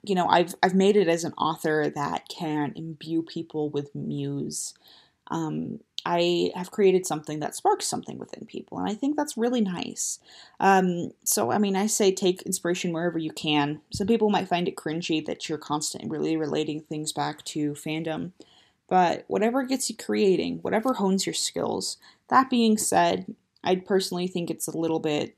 you know, I've I've made it as an author that can imbue people with muse. Um, I have created something that sparks something within people, and I think that's really nice. Um, so I mean, I say take inspiration wherever you can. Some people might find it cringy that you're constantly really relating things back to fandom, but whatever gets you creating, whatever hones your skills. That being said, I personally think it's a little bit